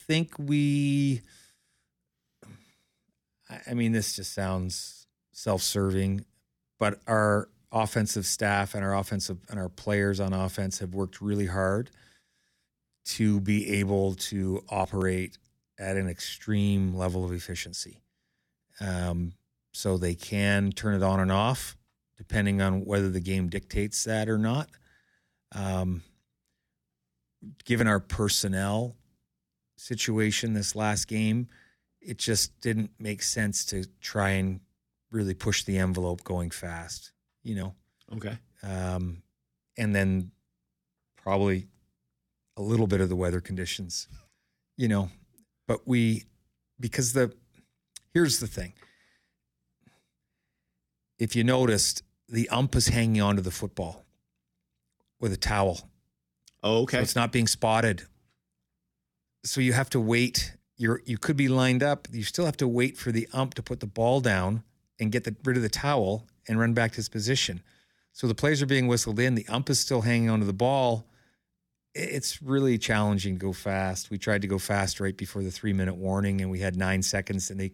think we. I mean, this just sounds self-serving but our offensive staff and our offensive and our players on offense have worked really hard to be able to operate at an extreme level of efficiency um, so they can turn it on and off depending on whether the game dictates that or not um, given our personnel situation this last game it just didn't make sense to try and really push the envelope going fast, you know? Okay. Um, and then probably a little bit of the weather conditions, you know, but we, because the, here's the thing. If you noticed the ump is hanging onto the football with a towel. Oh, okay. So it's not being spotted. So you have to wait. you you could be lined up. You still have to wait for the ump to put the ball down. And get the, rid of the towel and run back to his position. So the plays are being whistled in. The ump is still hanging onto the ball. It's really challenging to go fast. We tried to go fast right before the three minute warning, and we had nine seconds, and they